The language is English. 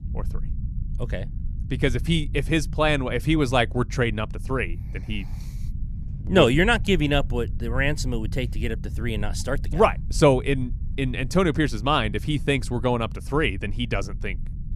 or three. Okay. Because if he if his plan if he was like we're trading up to three, then he. No, you're not giving up what the ransom it would take to get up to three and not start the game. Right. So in. In Antonio Pierce's mind, if he thinks we're going up to three, then he doesn't think